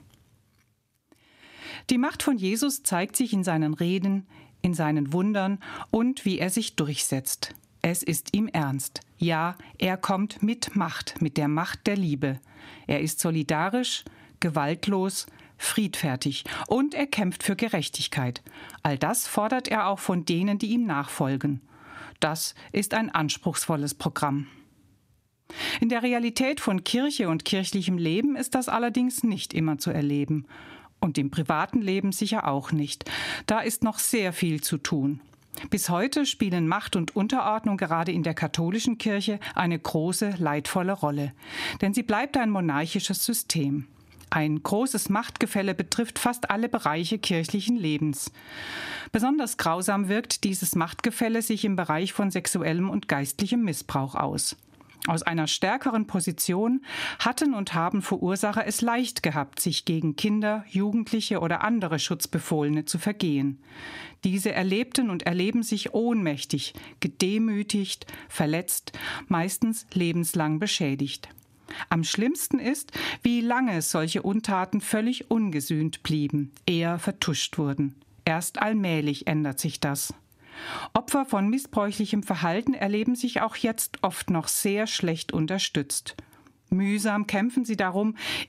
Die Macht von Jesus zeigt sich in seinen Reden, in seinen Wundern und wie er sich durchsetzt. Es ist ihm Ernst. Ja, er kommt mit Macht, mit der Macht der Liebe. Er ist solidarisch gewaltlos, friedfertig und er kämpft für Gerechtigkeit. All das fordert er auch von denen, die ihm nachfolgen. Das ist ein anspruchsvolles Programm. In der Realität von Kirche und kirchlichem Leben ist das allerdings nicht immer zu erleben und im privaten Leben sicher auch nicht. Da ist noch sehr viel zu tun. Bis heute spielen Macht und Unterordnung gerade in der katholischen Kirche eine große, leidvolle Rolle, denn sie bleibt ein monarchisches System. Ein großes Machtgefälle betrifft fast alle Bereiche kirchlichen Lebens. Besonders grausam wirkt dieses Machtgefälle sich im Bereich von sexuellem und geistlichem Missbrauch aus. Aus einer stärkeren Position hatten und haben Verursacher es leicht gehabt, sich gegen Kinder, Jugendliche oder andere Schutzbefohlene zu vergehen. Diese erlebten und erleben sich ohnmächtig, gedemütigt, verletzt, meistens lebenslang beschädigt. Am schlimmsten ist, wie lange solche Untaten völlig ungesühnt blieben, eher vertuscht wurden. Erst allmählich ändert sich das. Opfer von missbräuchlichem Verhalten erleben sich auch jetzt oft noch sehr schlecht unterstützt. Mühsam kämpfen sie darum,